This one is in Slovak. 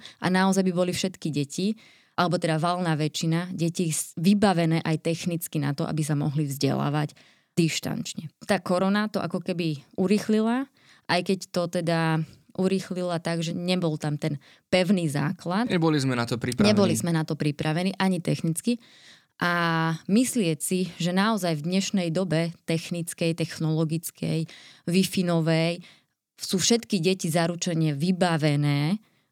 a naozaj by boli všetky deti, alebo teda valná väčšina detí vybavené aj technicky na to, aby sa mohli vzdelávať. Distančne. Tá korona to ako keby urychlila, aj keď to teda urýchlila, tak, že nebol tam ten pevný základ. Neboli sme na to pripravení. Neboli sme na to pripravení, ani technicky. A myslieť si, že naozaj v dnešnej dobe technickej, technologickej, wi sú všetky deti zaručenie vybavené